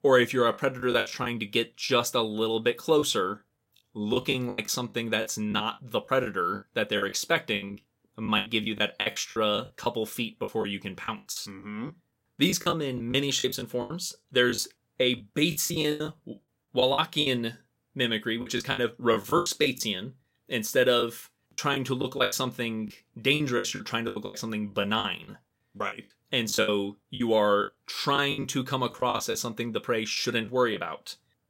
Or if you're a predator that's trying to get just a little bit closer, looking like something that's not the predator that they're expecting might give you that extra couple feet before you can pounce. Mm-hmm. These come in many shapes and forms. There's a Batesian, Wallachian mimicry, which is kind of reverse Batesian. Instead of trying to look like something dangerous, you're trying to look like something benign. Right. And so you are trying to come across as something the prey shouldn't worry about.